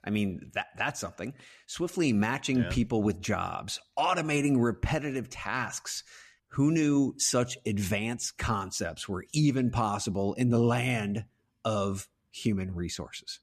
I mean, that, thats something. Swiftly matching yeah. people with jobs, automating repetitive tasks. Who knew such advanced concepts were even possible in the land of human resources?